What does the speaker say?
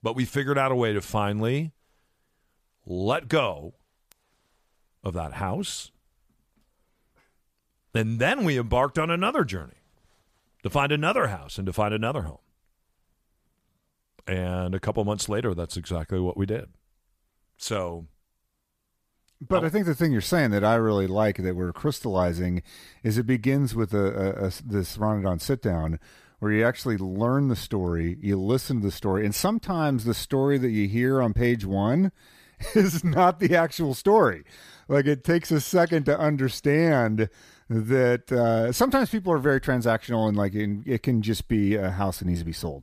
But we figured out a way to finally let go. Of that house. And then we embarked on another journey to find another house and to find another home. And a couple of months later, that's exactly what we did. So. Well, but I think the thing you're saying that I really like that we're crystallizing is it begins with a, a, a, this on sit down where you actually learn the story, you listen to the story, and sometimes the story that you hear on page one. Is not the actual story. Like it takes a second to understand that uh, sometimes people are very transactional and like in, it can just be a house that needs to be